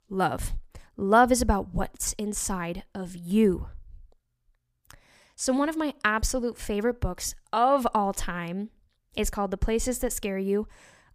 love. Love is about what's inside of you. So one of my absolute favorite books of all time is called The Places That Scare You: